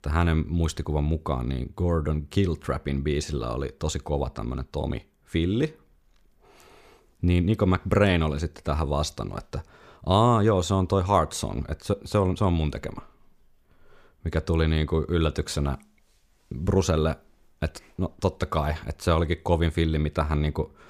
hänen muistikuvan mukaan niin Gordon Killtrapin biisillä oli tosi kova tämmöinen Tommy Filli. Niin Nico McBrain oli sitten tähän vastannut, että aa joo se on toi Heart Song, että se, se, se, on, mun tekemä. Mikä tuli niinku yllätyksenä Bruselle, että no totta kai, että se olikin kovin filli, mitä hän niinku